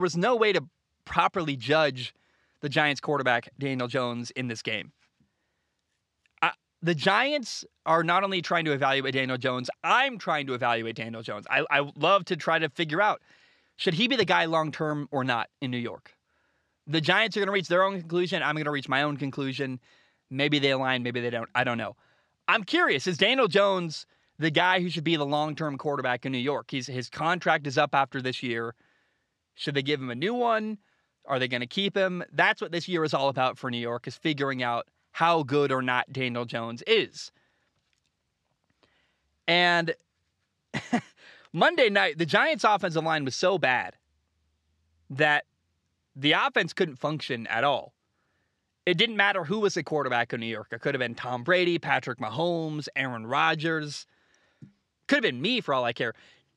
was no way to properly judge the Giants quarterback Daniel Jones in this game. Uh, the Giants are not only trying to evaluate Daniel Jones, I'm trying to evaluate Daniel Jones. I, I love to try to figure out should he be the guy long term or not in New York. The Giants are going to reach their own conclusion. I'm going to reach my own conclusion. Maybe they align, maybe they don't. I don't know. I'm curious is Daniel Jones the guy who should be the long-term quarterback in new york, He's, his contract is up after this year. should they give him a new one? are they going to keep him? that's what this year is all about for new york, is figuring out how good or not daniel jones is. and monday night, the giants' offensive line was so bad that the offense couldn't function at all. it didn't matter who was the quarterback in new york. it could have been tom brady, patrick mahomes, aaron rodgers. Could have been me for all I care.